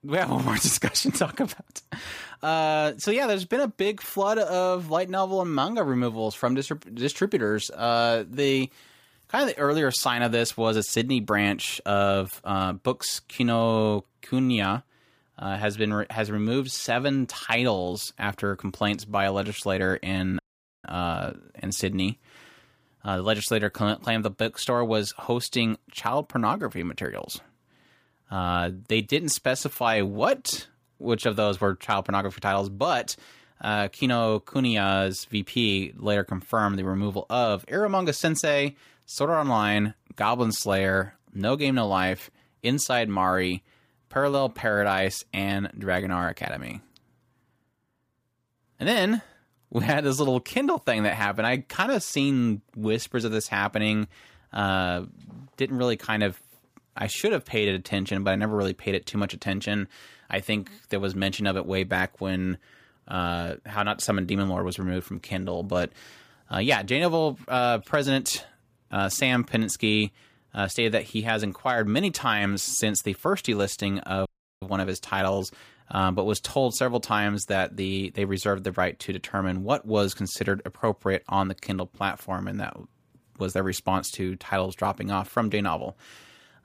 we have one more discussion to talk about uh so yeah there's been a big flood of light novel and manga removals from distrib- distributors uh the kind of the earlier sign of this was a sydney branch of uh, books kino kunya uh, has been re- has removed seven titles after complaints by a legislator in uh in sydney uh, the legislator claimed the bookstore was hosting child pornography materials. Uh, they didn't specify what, which of those were child pornography titles. But uh, Kino Kuniya's VP later confirmed the removal of *Eromanga Sensei*, *Sword Art Online*, *Goblin Slayer*, *No Game No Life*, *Inside Mari*, *Parallel Paradise*, and *Dragonar Academy*. And then we had this little kindle thing that happened i kind of seen whispers of this happening uh, didn't really kind of i should have paid it attention but i never really paid it too much attention i think mm-hmm. there was mention of it way back when uh, how not to summon demon lord was removed from kindle but uh, yeah General, uh president uh, sam peninsky uh, stated that he has inquired many times since the first delisting of one of his titles uh, but was told several times that the they reserved the right to determine what was considered appropriate on the Kindle platform, and that was their response to titles dropping off from J Novel.